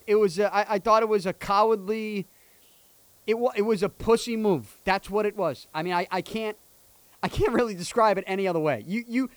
It was. A, I, I thought it was a cowardly. It it was a pussy move. That's what it was. I mean, I I can't I can't really describe it any other way. You you